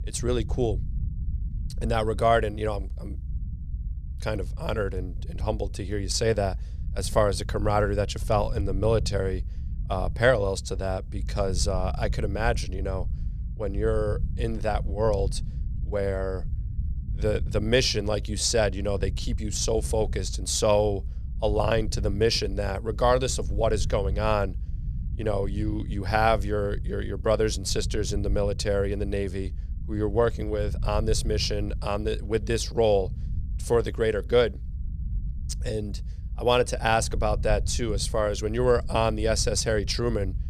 it's really cool in that regard. And you know, I'm. I'm kind of honored and, and humbled to hear you say that as far as the camaraderie that you felt in the military uh, parallels to that because uh, i could imagine you know when you're in that world where the, the mission like you said you know they keep you so focused and so aligned to the mission that regardless of what is going on you know you you have your your, your brothers and sisters in the military in the navy who you're working with on this mission on the with this role for the greater good. And I wanted to ask about that too, as far as when you were on the SS Harry Truman,